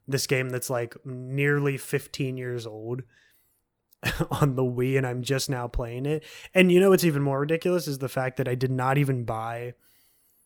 this game that's like nearly 15 years old on the wii and i'm just now playing it. and, you know, what's even more ridiculous is the fact that i did not even buy.